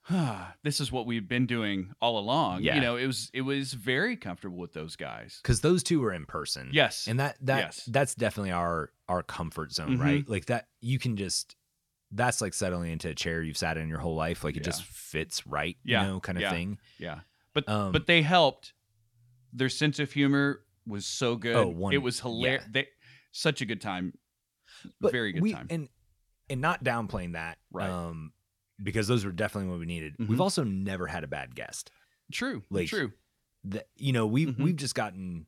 this is what we've been doing all along. Yeah. You know, it was it was very comfortable with those guys cuz those two were in person. Yes. And that that yes. that's definitely our our comfort zone, mm-hmm. right? Like that you can just that's like settling into a chair you've sat in your whole life like it yeah. just fits right, yeah. you know, kind of yeah. thing. Yeah. yeah. But um, but they helped their sense of humor was so good. Oh, one, it was hilarious. Yeah. such a good time. But very good we, time. And and not downplaying that. Right. Um because those were definitely what we needed. Mm-hmm. We've also never had a bad guest. True. Like, True. The, you know we, mm-hmm. we've just gotten